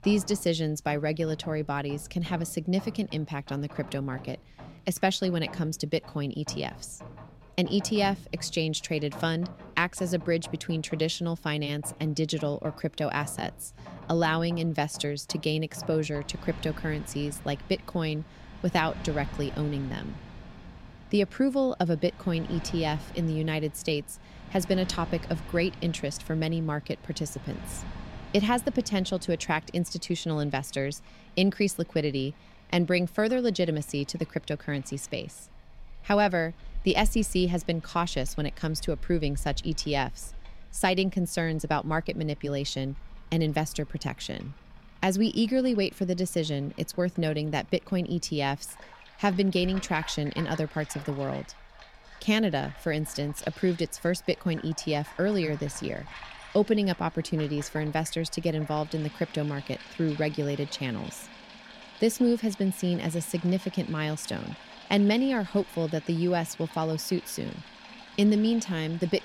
These decisions by regulatory bodies can have a significant impact on the crypto market, especially when it comes to Bitcoin ETFs. An ETF exchange traded fund acts as a bridge between traditional finance and digital or crypto assets, allowing investors to gain exposure to cryptocurrencies like Bitcoin without directly owning them. The approval of a Bitcoin ETF in the United States has been a topic of great interest for many market participants. It has the potential to attract institutional investors, increase liquidity, and bring further legitimacy to the cryptocurrency space. However, the SEC has been cautious when it comes to approving such ETFs, citing concerns about market manipulation and investor protection. As we eagerly wait for the decision, it's worth noting that Bitcoin ETFs, have been gaining traction in other parts of the world. Canada, for instance, approved its first Bitcoin ETF earlier this year, opening up opportunities for investors to get involved in the crypto market through regulated channels. This move has been seen as a significant milestone, and many are hopeful that the US will follow suit soon. In the meantime, the